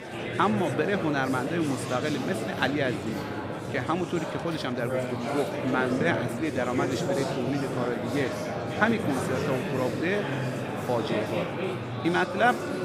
اما برای هنرمندای مستقل مثل علی عزیمی که همونطوری که خودش هم در گفتگو گفت منبع اصلی درآمدش برای تولید کارهای دیگه همین کنسرت‌ها و تورا بوده فاجعه باره این مطلب